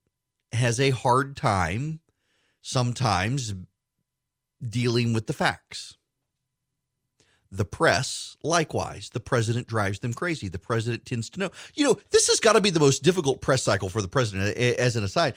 has a hard time sometimes dealing with the facts. The press, likewise, the president drives them crazy. The president tends to know. You know, this has got to be the most difficult press cycle for the president, as an